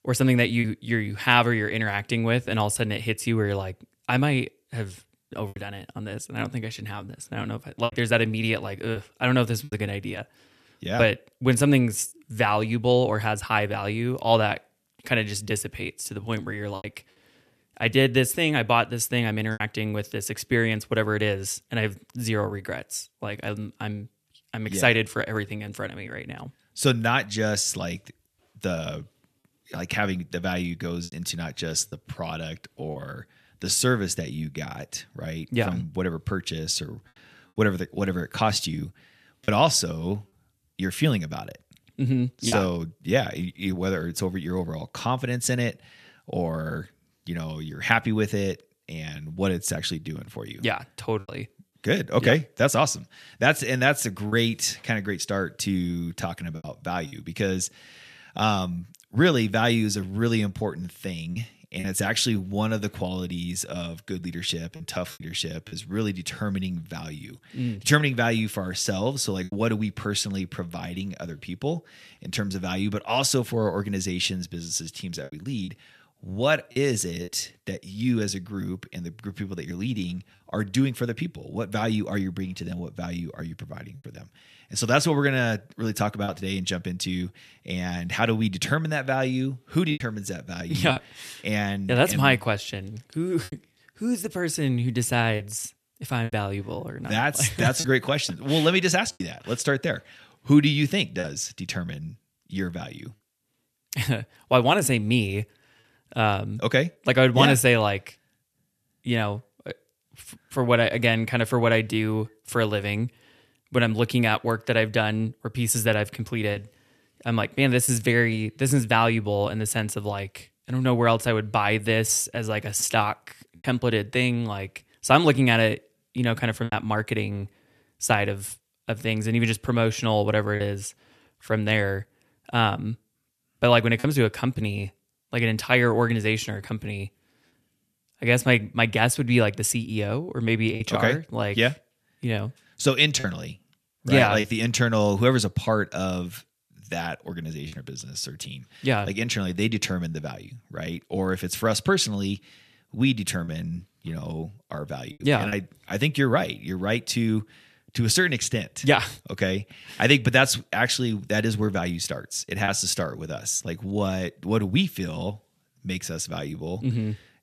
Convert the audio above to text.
or something that you you're, you have or you're interacting with, and all of a sudden it hits you where you're like, I might have overdone it on this, and I don't think I should have this, and I don't know if I, like there's that immediate like, Ugh, I don't know if this was a good idea. Yeah. But when something's valuable or has high value, all that kind of just dissipates to the point where you're like, I did this thing, I bought this thing, I'm interacting with this experience, whatever it is, and I have zero regrets. Like I'm I'm. I'm excited yeah. for everything in front of me right now. So not just like the, like having the value goes into not just the product or the service that you got right yeah. from whatever purchase or whatever the, whatever it cost you, but also your feeling about it. Mm-hmm. Yeah. So yeah, you, you, whether it's over your overall confidence in it or you know you're happy with it and what it's actually doing for you. Yeah, totally. Good. Okay. Yeah. That's awesome. That's and that's a great kind of great start to talking about value because um really value is a really important thing. And it's actually one of the qualities of good leadership and tough leadership is really determining value, mm-hmm. determining value for ourselves. So, like what are we personally providing other people in terms of value, but also for our organizations, businesses, teams that we lead. What is it that you as a group and the group of people that you're leading are doing for the people? What value are you bringing to them? What value are you providing for them? And so that's what we're gonna really talk about today and jump into. and how do we determine that value? Who determines that value? Yeah. And yeah, that's and my question. who Who's the person who decides if I'm valuable or not? That's that's a great question. Well, let me just ask you that. Let's start there. Who do you think does determine your value? well, I want to say me um okay like i'd want to say like you know for, for what i again kind of for what i do for a living when i'm looking at work that i've done or pieces that i've completed i'm like man this is very this is valuable in the sense of like i don't know where else i would buy this as like a stock templated thing like so i'm looking at it you know kind of from that marketing side of of things and even just promotional whatever it is from there um but like when it comes to a company like an entire organization or a company, I guess my my guess would be like the CEO or maybe HR. Okay. Like, yeah, you know, so internally, right? yeah, like the internal whoever's a part of that organization or business or team, yeah, like internally they determine the value, right? Or if it's for us personally, we determine you know our value. Yeah, and I I think you're right. You're right to to a certain extent yeah okay i think but that's actually that is where value starts it has to start with us like what what do we feel makes us valuable mm-hmm.